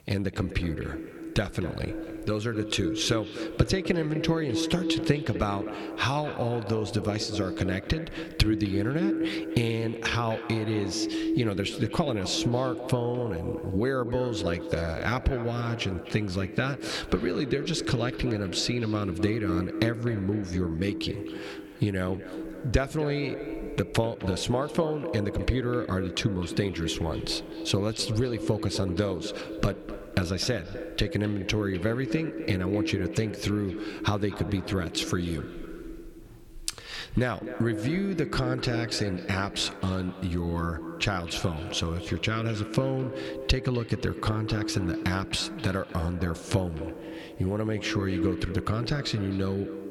and the computer, definitely. Those are the two. So, but take an inventory and start to think about how all those devices are connected through the internet and how it is. You know, they're, they're calling it a smartphone and wearables like the Apple Watch and things like that. But really, they're just collecting an obscene amount of data on every move you're making. You know, definitely the phone, the smartphone, and the computer are the two most dangerous ones. So let's really focus on those. But as I said take an inventory of everything and i want you to think through how they could be threats for you. Now, review the contacts and apps on your child's phone. So if your child has a phone, take a look at their contacts and the apps that are on their phone. You want to make sure you go through the contacts and you know